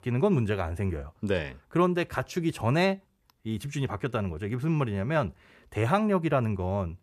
건 문제가 안 생겨요. 네. 그런데 갖추기 전에 이 집주인이 바뀌었다는 거죠 이게 무슨 말이냐면 대항력이라는